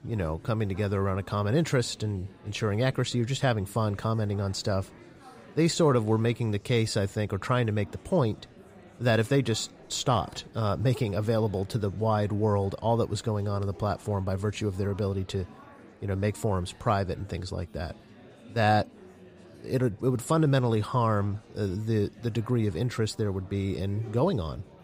you know coming together around a common interest and ensuring accuracy or just having fun commenting on stuff. They sort of were making the case, I think, or trying to make the point that if they just stopped uh, making available to the wide world all that was going on in the platform by virtue of their ability to you know, make forums private and things like that, that it would fundamentally harm the, the degree of interest there would be in going on